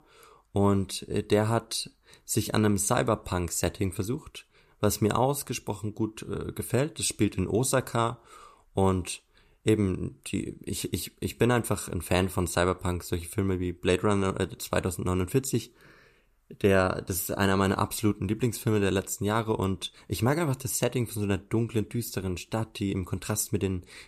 und der hat sich an einem Cyberpunk-Setting versucht, was mir ausgesprochen gut äh, gefällt. Das spielt in Osaka und eben die, ich, ich, ich bin einfach ein Fan von Cyberpunk, solche Filme wie Blade Runner äh, 2049 der das ist einer meiner absoluten Lieblingsfilme der letzten Jahre und ich mag einfach das Setting von so einer dunklen düsteren Stadt die im Kontrast mit den